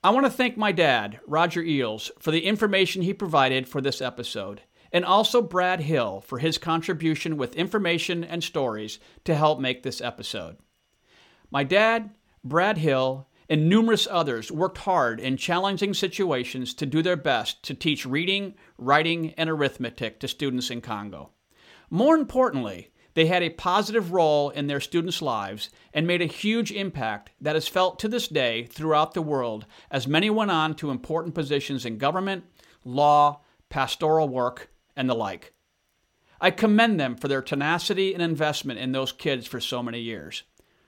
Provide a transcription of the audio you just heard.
I want to thank my dad, Roger Eels, for the information he provided for this episode. And also Brad Hill for his contribution with information and stories to help make this episode. My dad, Brad Hill, and numerous others worked hard in challenging situations to do their best to teach reading, writing, and arithmetic to students in Congo. More importantly, they had a positive role in their students' lives and made a huge impact that is felt to this day throughout the world as many went on to important positions in government, law, pastoral work. And the like. I commend them for their tenacity and investment in those kids for so many years.